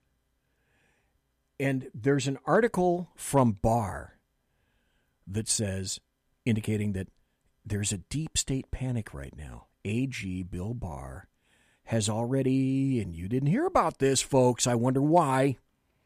and there's an article from Barr that says indicating that there's a deep state panic right now A.G. Bill Barr has already and you didn't hear about this, folks. I wonder why